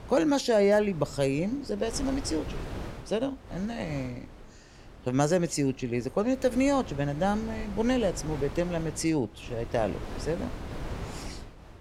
כל מה שהיה לי בחיים זה בעצם המציאות שלי, בסדר? איני... עכשיו מה זה המציאות שלי? זה כל מיני תבניות שבן אדם בונה לעצמו בהתאם למציאות שהייתה לו, בסדר?